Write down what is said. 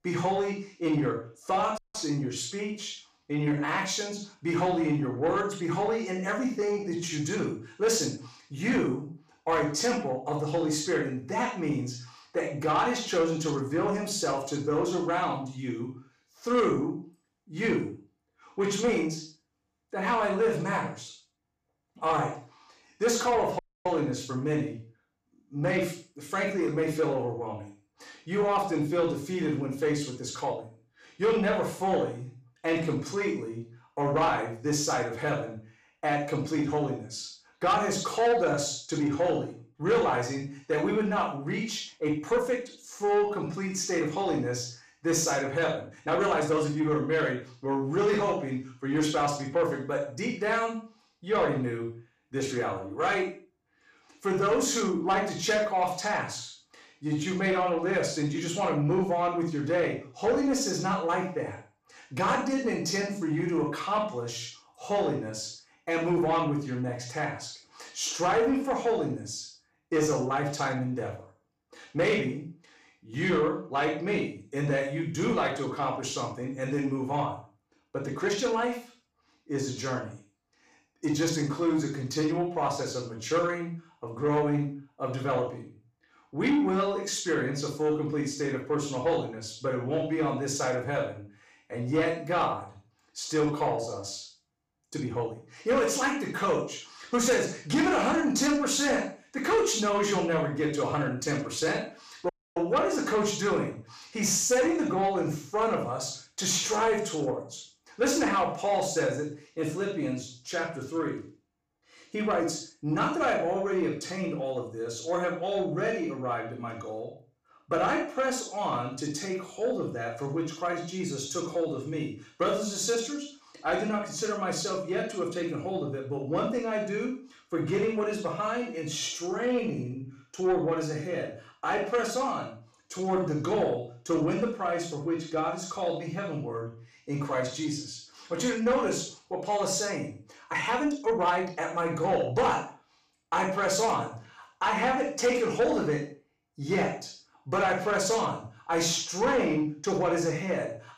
Be holy in your thoughts, in your speech, in your actions, be holy in your words, be holy in everything that you do. Listen, you are a temple of the Holy Spirit, and that means that God has chosen to reveal himself to those around you through you, which means that how I live matters. All right, this call of holiness for many may, frankly, it may feel overwhelming. You often feel defeated when faced with this calling. You'll never fully. And completely arrive this side of heaven at complete holiness. God has called us to be holy, realizing that we would not reach a perfect, full, complete state of holiness this side of heaven. Now, I realize those of you who are married were really hoping for your spouse to be perfect, but deep down, you already knew this reality, right? For those who like to check off tasks that you've made on a list and you just wanna move on with your day, holiness is not like that. God didn't intend for you to accomplish holiness and move on with your next task. Striving for holiness is a lifetime endeavor. Maybe you're like me in that you do like to accomplish something and then move on. But the Christian life is a journey, it just includes a continual process of maturing, of growing, of developing. We will experience a full, complete state of personal holiness, but it won't be on this side of heaven. And yet, God still calls us to be holy. You know, it's like the coach who says, Give it 110%. The coach knows you'll never get to 110%. But what is the coach doing? He's setting the goal in front of us to strive towards. Listen to how Paul says it in Philippians chapter 3. He writes, Not that I have already obtained all of this or have already arrived at my goal. But I press on to take hold of that for which Christ Jesus took hold of me. Brothers and sisters, I do not consider myself yet to have taken hold of it, but one thing I do, forgetting what is behind and straining toward what is ahead, I press on toward the goal to win the prize for which God has called me heavenward in Christ Jesus. I want you to notice what Paul is saying. I haven't arrived at my goal, but I press on. I haven't taken hold of it yet. But I press on. I strain to what is ahead.